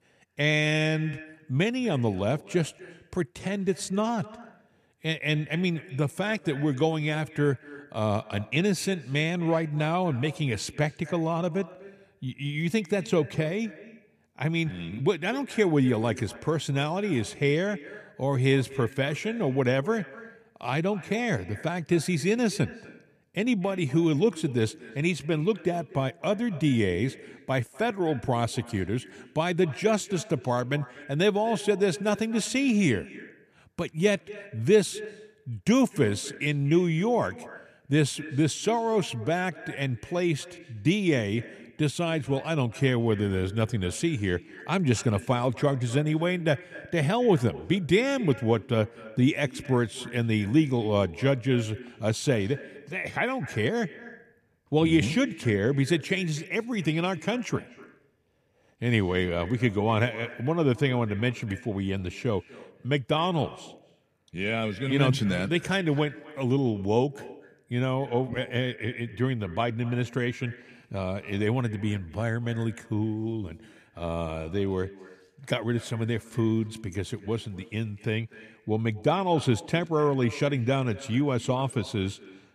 and many on the left just pretend it's not. And, and I mean, the fact that we're going after uh, an innocent man right now and making a spectacle out of it you think that's okay i mean mm-hmm. i don't care whether you like his personality his hair or his profession or whatever i don't care the fact is he's innocent anybody who looks at this and he's been looked at by other das by federal prosecutors by the justice department and they've all said there's nothing to see here but yet this doofus in new york this this soros backed and placed da Decides, well, I don't care whether there's nothing to see here. I'm just going to file charges anyway and to, to hell with them. Be damned with what uh, the experts and the legal uh, judges uh, say. They, they, I don't care. Well, mm-hmm. you should care because it changes everything in our country. Anyway, uh, we could go on. Uh, one other thing I wanted to mention before we end the show McDonald's. Yeah, I was going to mention know, that. They kind of went a little woke. You know, during the Biden administration, uh, they wanted to be environmentally cool and uh, they were got rid of some of their foods because it wasn't the end thing. Well, McDonald's is temporarily shutting down its u s. offices